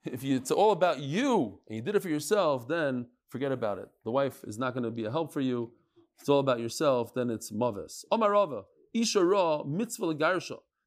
If it's all about you and you did it for yourself, then forget about it. The wife is not going to be a help for you it's all about yourself, then it's mavis, omarova, Iisharah mitzvah garisha